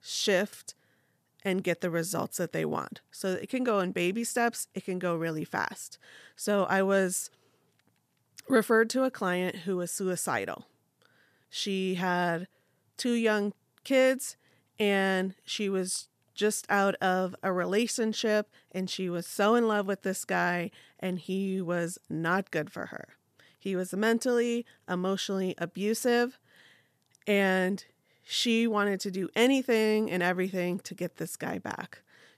shift and get the results that they want. So it can go in baby steps, it can go really fast. So I was referred to a client who was suicidal. She had two young kids and she was just out of a relationship and she was so in love with this guy and he was not good for her. He was mentally, emotionally abusive and she wanted to do anything and everything to get this guy back.